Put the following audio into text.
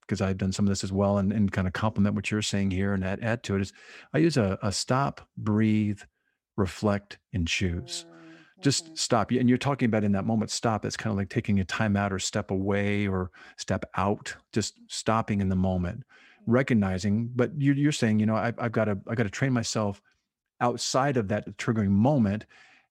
i've done some of this as well and and kind of compliment what you're saying here and add, add to it is i use a, a stop breathe reflect and choose mm-hmm. Just mm-hmm. stop. And you're talking about in that moment, stop. It's kind of like taking a time out or step away or step out. Just stopping in the moment, mm-hmm. recognizing. But you're saying, you know, I've got to, I got to train myself outside of that triggering moment.